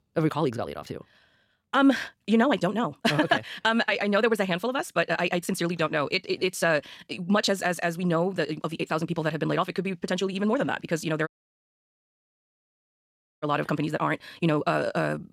of your colleagues got laid off too? Um you know, I don't know. Uh, okay, um, I, I know there was a handful of us, but uh, I I sincerely don't know. It, it it's uh, much as as as we know the of the eight thousand people that have been laid off. It could be potentially even more than that because you know there are a lot of companies that aren't you know uh,